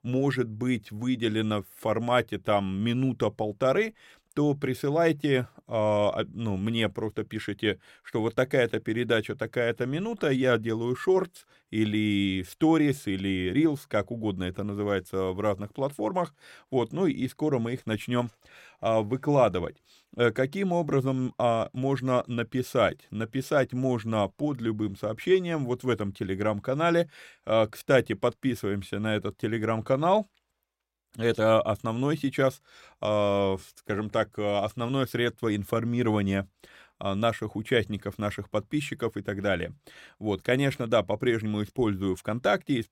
может быть выделена в формате там минута-полторы то присылайте, ну, мне просто пишите, что вот такая-то передача, такая-то минута, я делаю шортс или сторис или рилс, как угодно это называется в разных платформах, вот, ну, и скоро мы их начнем выкладывать. Каким образом можно написать? Написать можно под любым сообщением, вот в этом телеграм-канале. Кстати, подписываемся на этот телеграм-канал, это основной сейчас, скажем так, основное средство информирования наших участников, наших подписчиков и так далее, вот, конечно, да, по-прежнему использую ВКонтакте,